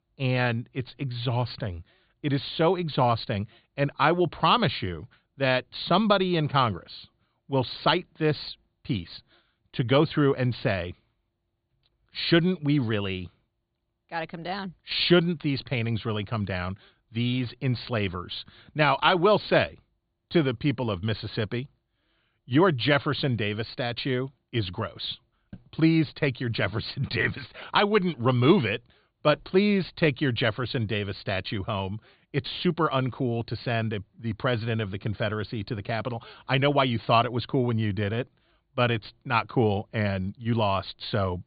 And it's exhausting. It is so exhausting. And I will promise you that somebody in Congress will cite this piece to go through and say, shouldn't we really? Got to come down. Shouldn't these paintings really come down? These enslavers. Now, I will say, to the people of Mississippi, your Jefferson Davis statue is gross. Please take your Jefferson Davis. I wouldn't remove it, but please take your Jefferson Davis statue home. It's super uncool to send a, the president of the Confederacy to the Capitol. I know why you thought it was cool when you did it, but it's not cool and you lost, so